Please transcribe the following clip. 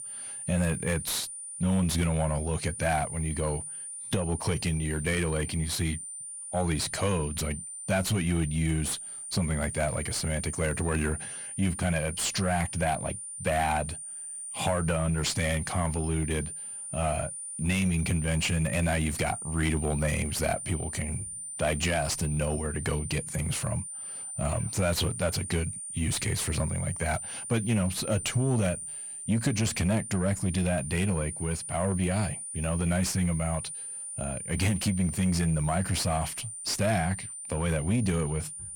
And it, it's no one's going to want to look at that when you go double click into your data lake and you see all these codes. Like that's what you would use something like that, like a semantic layer, to where you you've kind of abstract that like bad, hard to understand, convoluted uh, naming convention, and now you've got readable names that people can digest and know where to go get things from. Um, so that's what that's a good use case for something like that. But you know, a tool that. You could just connect directly to that data lake with Power BI. You know, the nice thing about, uh, again, keeping things in the Microsoft stack, the way that we do it with